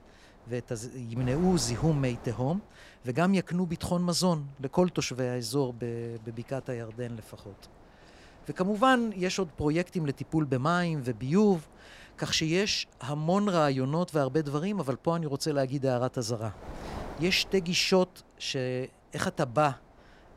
וימנעו זיהום מי תהום, וגם יקנו ביטחון מזון לכל תושבי האזור בבקעת הירדן לפחות. וכמובן, יש עוד פרויקטים לטיפול במים וביוב, כך שיש המון רעיונות והרבה דברים, אבל פה אני רוצה להגיד הערת אזהרה. יש שתי גישות שאיך אתה בא